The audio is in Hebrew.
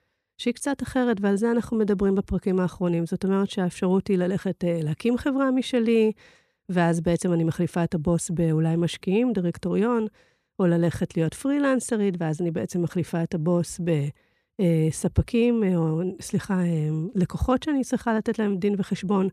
שהיא קצת אחרת, ועל זה אנחנו מדברים בפרקים האחרונים. זאת אומרת שהאפשרות היא ללכת להקים חברה משלי, ואז בעצם אני מחליפה את הבוס באולי משקיעים, דירקטוריון, או ללכת להיות פרילנסרית, ואז אני בעצם מחליפה את הבוס בספקים, או סליחה, לקוחות שאני צריכה לתת להם דין וחשבון.